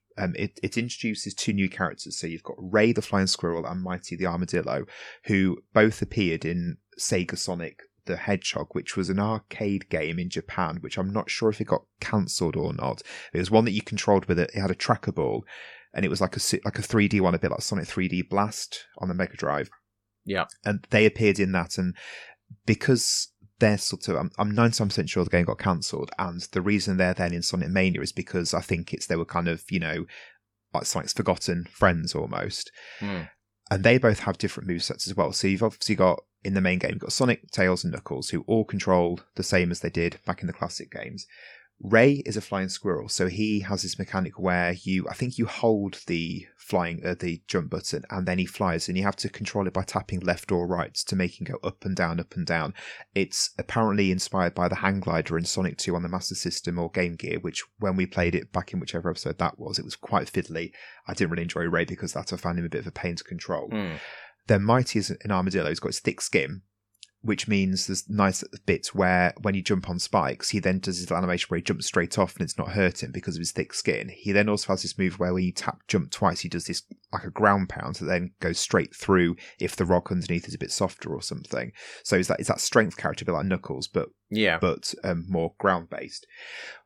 Um, it it introduces two new characters, so you've got Ray the flying squirrel and Mighty the armadillo, who both appeared in Sega Sonic the Hedgehog, which was an arcade game in Japan, which I'm not sure if it got cancelled or not. It was one that you controlled with it; it had a tracker ball. And it was like a like a 3D one, a bit like Sonic 3D Blast on the Mega Drive. Yeah, and they appeared in that. And because they're sort of, I'm, I'm 90% sure the game got cancelled. And the reason they're then in Sonic Mania is because I think it's they were kind of you know like Sonic's forgotten friends almost. Mm. And they both have different move sets as well. So you've obviously got in the main game you've got Sonic, Tails, and Knuckles who all control the same as they did back in the classic games ray is a flying squirrel so he has this mechanic where you i think you hold the flying uh, the jump button and then he flies and you have to control it by tapping left or right to make him go up and down up and down it's apparently inspired by the hang glider in sonic 2 on the master system or game gear which when we played it back in whichever episode that was it was quite fiddly i didn't really enjoy ray because that's i found him a bit of a pain to control mm. then mighty is an armadillo he's got his thick skin which means there's nice bits where when you jump on spikes he then does his animation where he jumps straight off and it's not hurting because of his thick skin he then also has this move where he tap jump twice he does this like a ground pound that then goes straight through if the rock underneath is a bit softer or something so it's that, is that strength character a bit like knuckles but yeah but um, more ground based